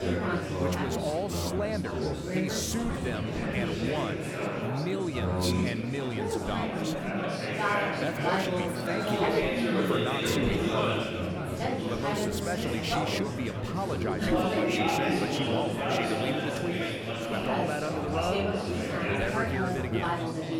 which was all slander. He sued them and won millions and millions of dollars. Beth Moore should be thanking him for not suing her, but most especially she should be apologizing for what she said, but she won't. She deleted the tweet, swept all that under the rug. You'll never hear of it again.